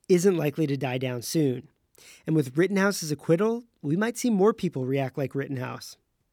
isn't likely to die down soon. And with Rittenhouse's acquittal, we might see more people react like Rittenhouse.